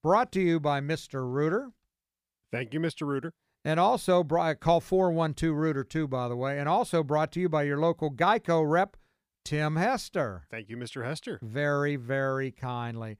brought to you by Mr. Reuter. Thank you, Mr. Reuter. And also, call 412-REUTER-2, by the way, and also brought to you by your local GEICO rep, Tim Hester. Thank you, Mr. Hester. Very, very kindly.